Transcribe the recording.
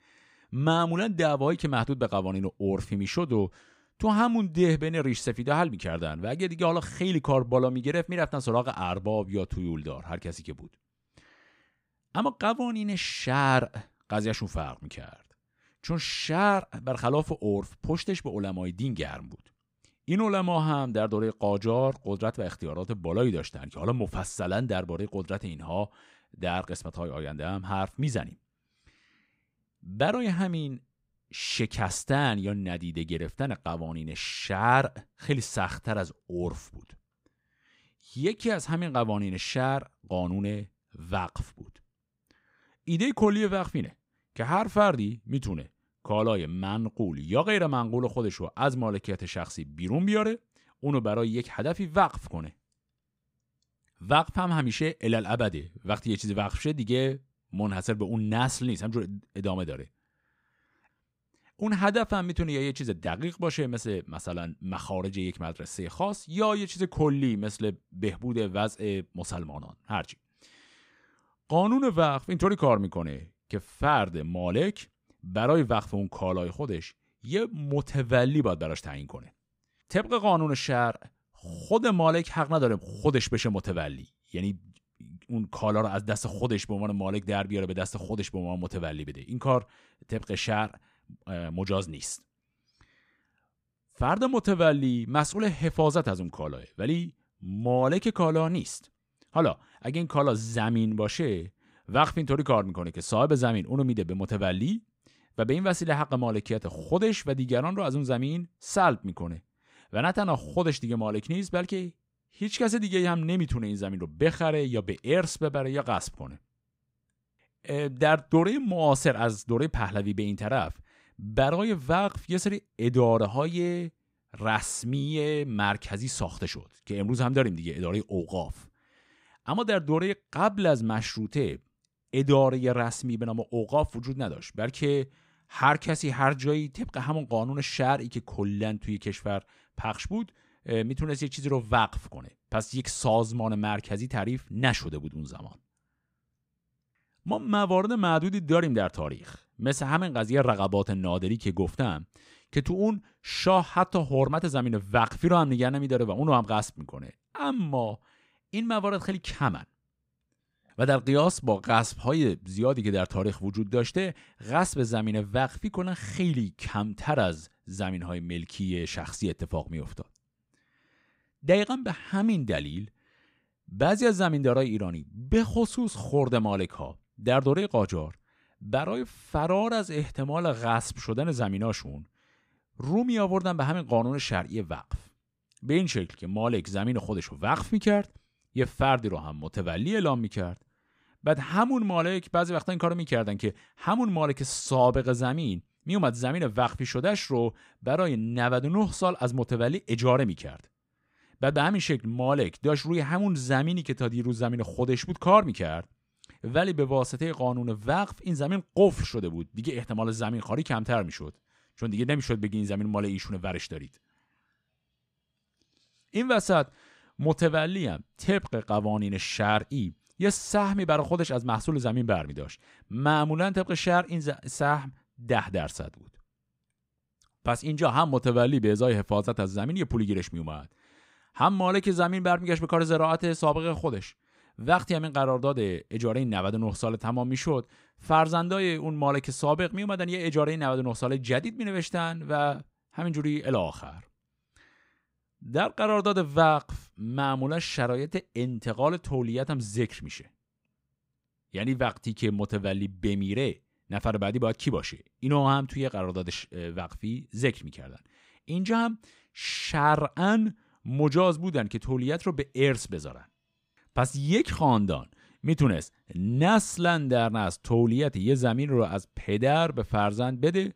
معمولا دعواهایی که محدود به قوانین و عرفی میشد و تو همون ده بین ریش سفید حل میکردن و اگه دیگه حالا خیلی کار بالا می گرفت می رفتن سراغ ارباب یا تویول دار هر کسی که بود اما قوانین شرع قضیهشون فرق می کرد. چون شرع برخلاف عرف پشتش به علمای دین گرم بود این علما هم در دوره قاجار قدرت و اختیارات بالایی داشتند که حالا مفصلا درباره قدرت اینها در قسمت های آینده هم حرف میزنیم برای همین شکستن یا ندیده گرفتن قوانین شرع خیلی سختتر از عرف بود یکی از همین قوانین شرع قانون وقف بود ایده کلی وقف اینه که هر فردی میتونه کالای منقول یا غیر منقول خودش رو از مالکیت شخصی بیرون بیاره اونو برای یک هدفی وقف کنه وقف هم همیشه علل وقتی یه چیزی وقف شه دیگه منحصر به اون نسل نیست همجور ادامه داره اون هدف هم میتونه یا یه چیز دقیق باشه مثل مثلا مخارج یک مدرسه خاص یا یه چیز کلی مثل بهبود وضع مسلمانان هرچی قانون وقف اینطوری کار میکنه که فرد مالک برای وقف اون کالای خودش یه متولی باید براش تعیین کنه طبق قانون شرع خود مالک حق نداره خودش بشه متولی یعنی اون کالا رو از دست خودش به عنوان مالک در بیاره به دست خودش به عنوان متولی بده این کار طبق شرع مجاز نیست فرد متولی مسئول حفاظت از اون کالایه ولی مالک کالا نیست حالا اگه این کالا زمین باشه وقف اینطوری کار میکنه که صاحب زمین اونو میده به متولی و به این وسیله حق مالکیت خودش و دیگران رو از اون زمین سلب میکنه و نه تنها خودش دیگه مالک نیست بلکه هیچ کس دیگه هم نمیتونه این زمین رو بخره یا به ارث ببره یا غصب کنه در دوره معاصر از دوره پهلوی به این طرف برای وقف یه سری اداره های رسمی مرکزی ساخته شد که امروز هم داریم دیگه اداره اوقاف اما در دوره قبل از مشروطه اداره رسمی به نام اوقاف وجود نداشت بلکه هر کسی هر جایی طبق همون قانون شرعی که کلا توی کشور پخش بود میتونست یه چیزی رو وقف کنه پس یک سازمان مرکزی تعریف نشده بود اون زمان ما موارد معدودی داریم در تاریخ مثل همین قضیه رقبات نادری که گفتم که تو اون شاه حتی حرمت زمین وقفی رو هم نگه نمیداره و اون رو هم غصب میکنه اما این موارد خیلی کمن و در قیاس با غصب های زیادی که در تاریخ وجود داشته غصب زمین وقفی کنن خیلی کمتر از زمین های ملکی شخصی اتفاق می افتاد. دقیقا به همین دلیل بعضی از زمیندارای ایرانی به خصوص خورد مالک ها در دوره قاجار برای فرار از احتمال غصب شدن زمیناشون رو می آوردن به همین قانون شرعی وقف به این شکل که مالک زمین خودش رو وقف می کرد یه فردی رو هم متولی اعلام کرد بعد همون مالک بعضی وقتا این کار رو میکردن که همون مالک سابق زمین میومد زمین وقفی شدهش رو برای 99 سال از متولی اجاره می کرد بعد به همین شکل مالک داشت روی همون زمینی که تا دیروز زمین خودش بود کار میکرد ولی به واسطه قانون وقف این زمین قفل شده بود دیگه احتمال زمین خاری کمتر می شد چون دیگه نمیشد بگی این زمین مال ایشونه ورش دارید این وسط متولی هم طبق قوانین شرعی یه سهمی برای خودش از محصول زمین برمی داشت معمولا طبق شرع این ز... سهم ده درصد بود پس اینجا هم متولی به ازای حفاظت از زمین یه پولی گیرش می اومد هم مالک زمین برمیگشت به کار زراعت سابق خودش وقتی همین قرارداد اجاره 99 سال تمام می شد فرزندای اون مالک سابق می اومدن یه اجاره 99 ساله جدید می نوشتن و همینجوری الی آخر در قرارداد وقف معمولا شرایط انتقال تولیت هم ذکر میشه یعنی وقتی که متولی بمیره نفر بعدی باید کی باشه اینو هم توی قرارداد وقفی ذکر میکردن اینجا هم شرعا مجاز بودن که تولیت رو به ارث بذارن پس یک خاندان میتونست نسلا در نسل تولیت یه زمین رو از پدر به فرزند بده